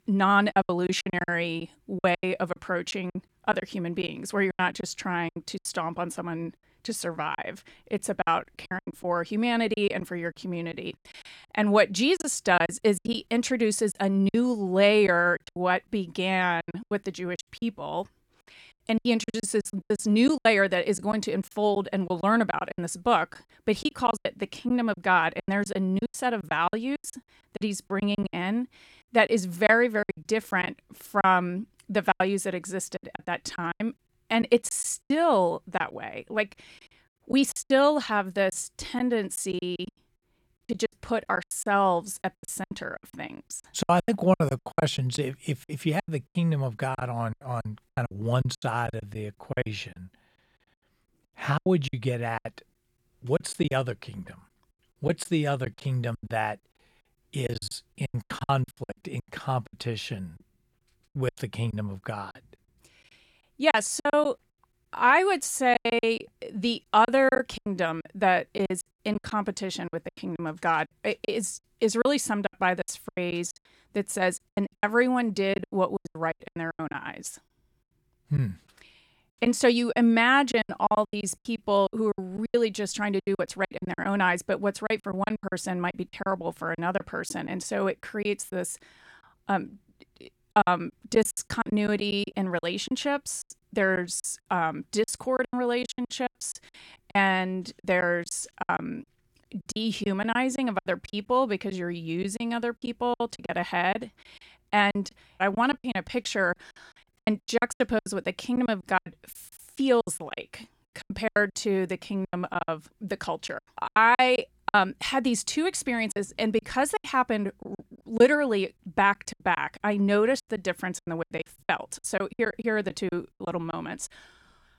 non evolutionary way of approaching other human beings where you're not just trying to stomp on someone to survive. It's about caring for humanity and for your community. And what Jesus does is he introduces a new layer to what began with the Jewish people. And he introduces this new layer that is going to unfold and we'll learn about in this book. But he calls it the kingdom of God. And there's a new set of values that he's bringing in that is very, very different from the values that existed at that time. And it's still that way. Like we still have this tendency. To just put ourselves at the center of things. So I think one of the questions, if if, if you have the kingdom of God on, on kind of one side of the equation, how would you get at what's the other kingdom? What's the other kingdom that is in conflict in competition with the kingdom of God? Yeah. So. I would say the other kingdom that is in competition with the kingdom of God is, is really summed up by this phrase that says, And everyone did what was right in their own eyes. Hmm. And so you imagine all these people who are really just trying to do what's right in their own eyes, but what's right for one person might be terrible for another person. And so it creates this um, um, discontinuity in relationships. There's um, discord in relationships, and there's um, dehumanizing of other people because you're using other people to get ahead. And I want to paint a picture and juxtapose what the kingdom of God feels like compared to the kingdom of the culture. I. Um, had these two experiences, and because they happened r- literally back to back, I noticed the difference in the way they felt. So here, here are the two little moments.